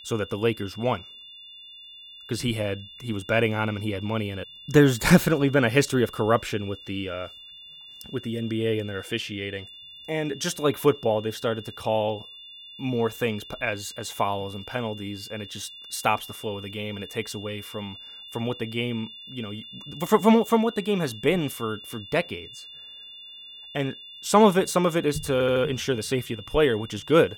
so that the Lakers won. Because he, he was betting on them and he had money in it. There's definitely been a history of corruption with the, uh, with the NBA and their officiating and just like football they've started to call more things as as fouls and penalties and it just stops the flow of the game and it takes away from, from what the game, you know, from, from from what the game has been for for decades. And some of it some of it is to ensure the safety of the player, which is good.